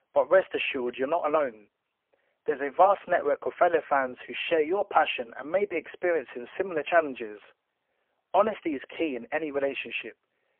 but rest assured you're not alone. There's a vast network of fellow fans who share your passion and may be experiencing similar challenges. Honesty is key in any relationship.